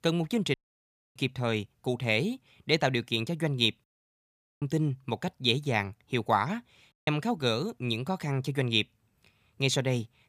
cần một chương trình kịp thời, cụ thể để tạo điều kiện cho doanh nghiệp thông tin một cách dễ dàng, hiệu quả nhằm kháo gỡ những khó khăn cho doanh nghiệp nghe sau đây,